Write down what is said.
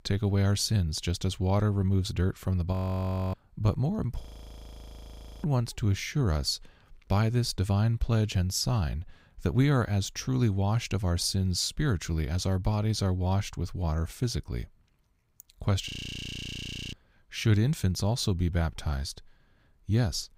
take away our sins just as water removes dirt from the body. But more importantly, wants to assure us, by this divine pledge and sign, that we are as truly washed of our sins spiritually as our bodies are washed with water physically. Question Should infants also be baptized? Yes,